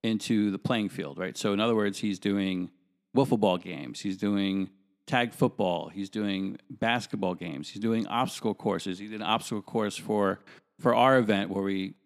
into the playing field, right? So in other words, he's doing wiffle ball games, he's doing tag football, he's doing basketball games, he's doing obstacle courses. He did an obstacle course for. For our event, where we